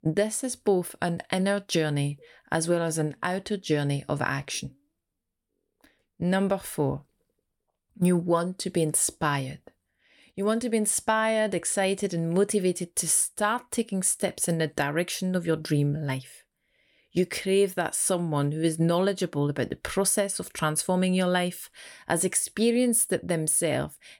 This is both an inner journey as well as an outer journey of action. Number four, you want to be inspired. You want to be inspired, excited, and motivated to start taking steps in the direction of your dream life. You crave that someone who is knowledgeable about the process of transforming your life has experienced it themselves